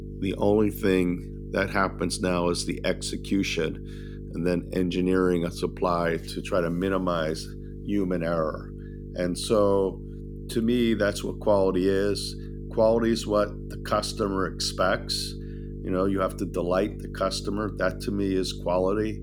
the only thing that happens now is the execution and then engineering a supply to try to minimize human error. And so, to me, that's what quality is. Quality is what the customer expects. You know, you have to delight the customer. That to me is quality.